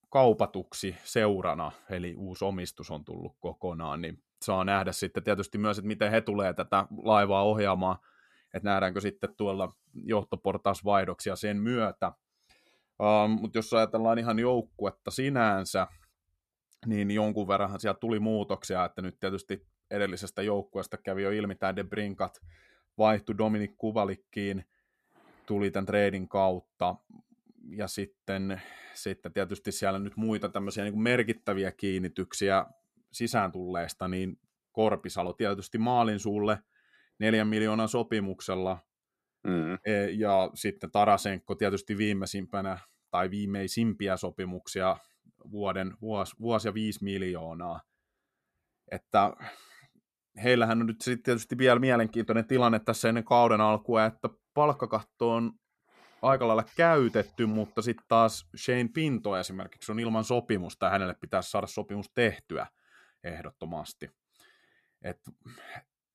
kaupatuksi seurana, eli uusi omistus on tullut kokonaan, niin saa nähdä sitten tietysti myös, että miten he tulevat tätä laivaa ohjaamaan, että nähdäänkö sitten tuolla johtoportaisvaihdoksia sen myötä. Uh, mutta jos ajatellaan ihan joukkuetta sinänsä, niin jonkun verran siellä tuli muutoksia, että nyt tietysti edellisestä joukkuesta kävi jo ilmi, tämä De Brinkat vaihtui Dominik Kuvalikkiin, tuli tämän treidin kautta, ja sitten, sitten, tietysti siellä nyt muita tämmöisiä merkittäviä kiinnityksiä sisään tulleista, niin Korpisalo tietysti maalin suulle neljän miljoonan sopimuksella, mm. ja sitten Tarasenko tietysti viimeisimpänä tai viimeisimpiä sopimuksia vuoden, vuosi, vuosi ja 5 viisi miljoonaa, että heillähän on nyt sitten tietysti vielä mielenkiintoinen tilanne tässä ennen kauden alkua, että palkkakatto aika käytetty, mutta sitten taas Shane Pinto esimerkiksi on ilman sopimusta ja hänelle pitäisi saada sopimus tehtyä ehdottomasti. Et